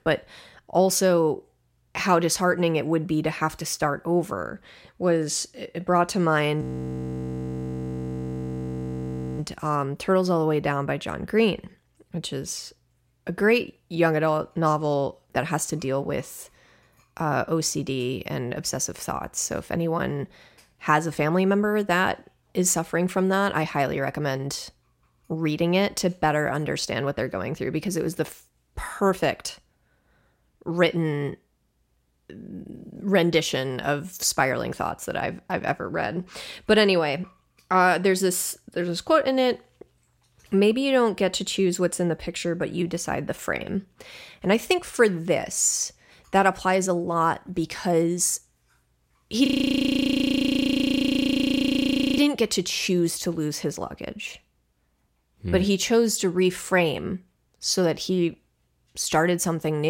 but also how disheartening it would be to have to start over was it brought to mind. Um, Turtles All the Way Down by John Green, which is a great young adult novel that has to deal with uh, OCD and obsessive thoughts. So if anyone has a family member that is suffering from that, I highly recommend. Reading it to better understand what they're going through because it was the f- perfect written rendition of spiraling thoughts that I've I've ever read. But anyway, uh, there's this there's this quote in it. Maybe you don't get to choose what's in the picture, but you decide the frame. And I think for this, that applies a lot because he didn't get to choose to lose his luggage, hmm. but he chose to reframe. So that he started something